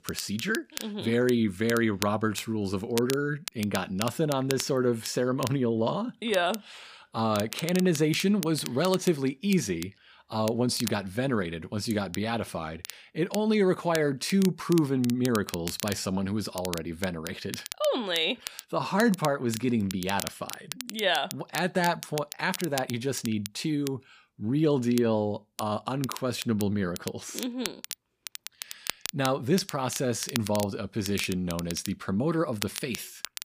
procedure. Mm-hmm. Very, very Robert's rules of order and got nothing on this sort of ceremonial law. Yeah. Uh, canonization was relatively easy. Uh, once you got venerated, once you got beatified, it only required two proven miracles by someone who was already venerated. Only the hard part was getting beatified. Yeah. At that point, after that, you just need two real deal, uh, unquestionable miracles. Mm-hmm. Now, this process involved a position known as the promoter of the faith,